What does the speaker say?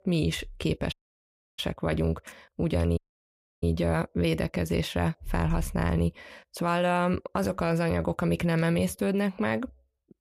mi is képesek vagyunk ugyanígy védekezésre felhasználni. Szóval azok az anyagok, amik nem emésztődnek meg